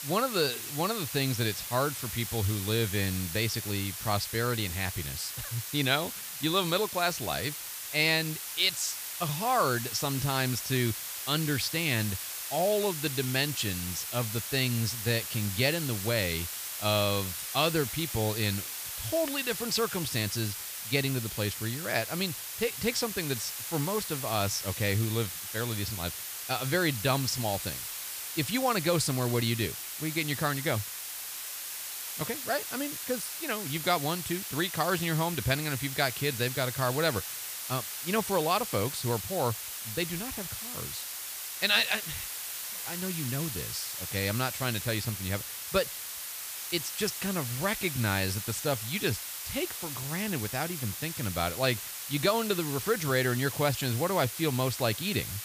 One of, the, one of the things that it's hard for people who live in basically prosperity and happiness, you know, you live a middle class life, and it's hard sometimes to understand all of the dimensions of the things that can get in the way of other people in totally different circumstances getting to the place where you're at. I mean, take, take something that's for most of us, okay, who live fairly decent lives, a, a very dumb small thing. If you want to go somewhere, what do you do? Well, you get in your car and you go okay right i mean because you know you've got one two three cars in your home depending on if you've got kids they've got a car whatever uh, you know for a lot of folks who are poor they do not have cars and I, I i know you know this okay i'm not trying to tell you something you haven't but it's just kind of recognize that the stuff you just take for granted without even thinking about it like you go into the refrigerator and your question is what do i feel most like eating